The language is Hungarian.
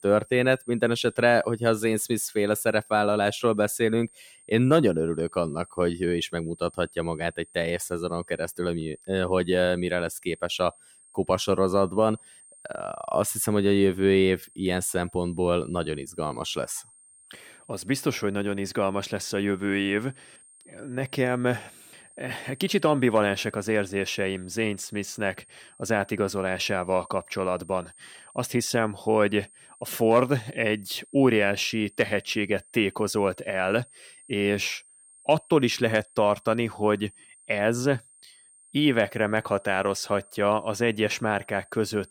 történet, minden esetre, hogyha az én Smith féle szerepvállalásról beszélünk, én nagyon örülök annak, hogy ő is megmutathatja magát egy teljes szezonon keresztül, hogy mire lesz képes a kupasorozatban. Azt hiszem, hogy a jövő év ilyen szempontból nagyon izgalmas lesz. Az biztos, hogy nagyon izgalmas lesz a jövő év. Nekem, Kicsit ambivalensek az érzéseim Zane Smithnek az átigazolásával kapcsolatban. Azt hiszem, hogy a Ford egy óriási tehetséget tékozolt el, és attól is lehet tartani, hogy ez évekre meghatározhatja az egyes márkák